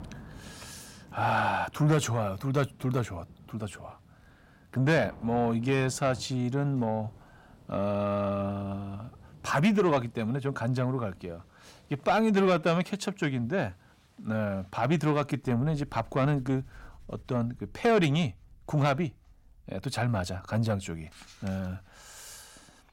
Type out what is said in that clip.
아둘다 좋아요 둘다둘다 좋아 둘다 둘다 좋아. 좋아 근데 뭐 이게 사실은 뭐아 어... 밥이 들어갔기 때문에 저는 간장으로 갈게요. 이게 빵이 들어갔다면 케첩 쪽인데 네, 밥이 들어갔기 때문에 이제 밥과는 그 어떤 그 페어링이 궁합이 네, 또잘 맞아, 간장 쪽이.